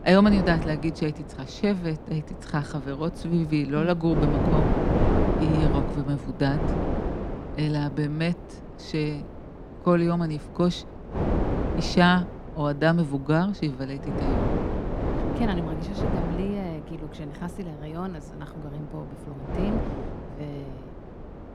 היום אני יודעת להגיד שהייתי צריכה שבת, הייתי צריכה חברות סביבי, mm-hmm. לא לגור במקום אי ירוק ומבודד, אלא באמת שכל יום אני אפגוש אישה או אדם מבוגר שיבלט איתה היום. Mm-hmm. כן, אני מרגישה שגם לי, כאילו, כשנכנסתי להיריון, אז אנחנו גרים פה בפלורנטין,